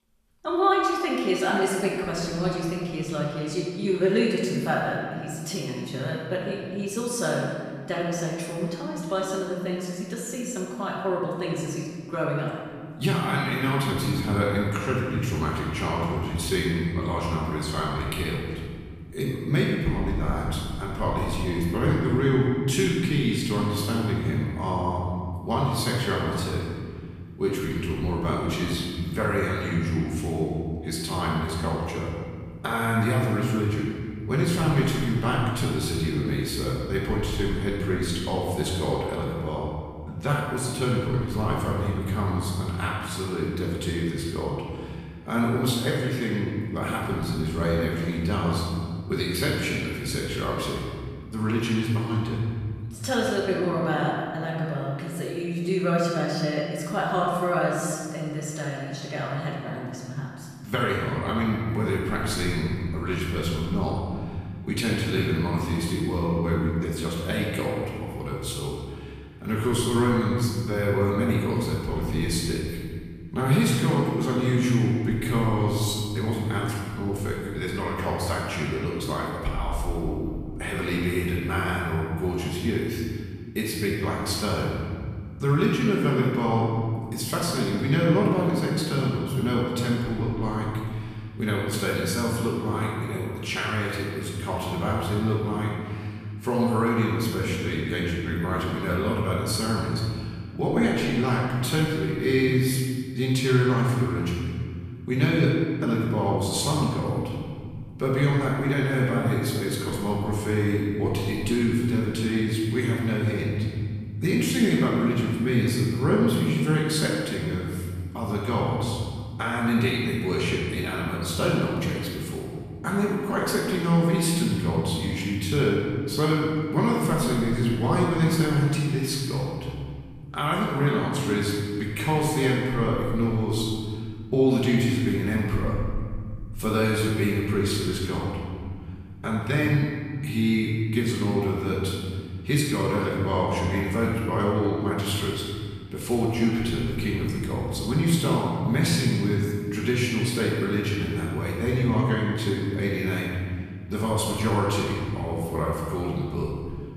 and why do you think he is? i mean, it's a big question. why do you think he is like he is? You, you've alluded to the fact that he's a teenager, but he, he's also, dare we say, traumatized by some of the things, because he does see some quite horrible things as he's growing up. yeah, and in our terms, he's had an incredibly traumatic childhood. he's seen a large number of his family killed. it may be partly that and partly his youth, but i think the real two keys to understanding him are one, his sexuality which we can talk more about which is very unusual for his time and his culture and the other is religion when his family took him back to the city of emesa they appointed him head priest of this god elegabal that was the turning point in his life i mean he becomes an absolute devotee of this god and almost everything that happens in his reign everything he does with the exception of his sexuality the religion is behind it. Tell us a little bit more about Elagabal because you, you do write about it. It's quite hard for us in this day and age to get our head around this, perhaps. Very hard. I mean, whether you're practicing a religious person or not, we tend to live in a monotheistic world where we, there's just a god of whatever sort. And of course, for the Romans, there were many gods, they're polytheistic. Now, his god was unusual because it wasn't anthropomorphic. There's not a cult statue that looks like a powerful, heavily bearded man or a gorgeous youth. It's a big black stone. The religion of Elagabal is fascinating. We know a lot about its externals. We know what the temple looked like. We know what the stone itself looked like. We know what the chariot it was carted about in looked like. From Herodian, especially the ancient Greek writer, we know a lot about its ceremonies. What we actually lack totally is. The interior life of the religion. We know that Elagabar was a sun god, but beyond that, we don't know about its, its cosmography, what did it do for devotees, we have no hint. The interesting thing about the religion for me is that the Romans were usually very accepting of other gods, and indeed they'd worship inanimate stone objects before, and they were quite accepting of Eastern gods usually too. So, one of the fascinating things is why were they so anti this god? And I think the real answer is. Because the emperor ignores all the duties of being an emperor for those of being a priest of this god. And then he gives an order that his god, Elagabal, should be invoked by all magistrates before Jupiter, the king of the gods. And when you start messing with traditional state religion in that way, then you are going to alienate the vast majority of what I've called in the book,